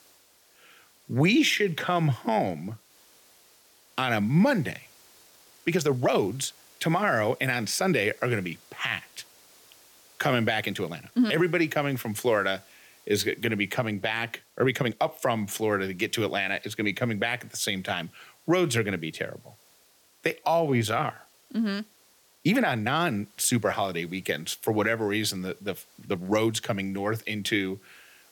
We should come home. On a Monday because the roads tomorrow and on Sunday are going to be packed coming back into Atlanta. Mm-hmm. Everybody coming from Florida is going to be coming back or everybody coming up from Florida to get to Atlanta is going to be coming back at the same time. Roads are going to be terrible. They always are mm-hmm. Even on non-super holiday weekends for whatever reason the the, the roads coming north into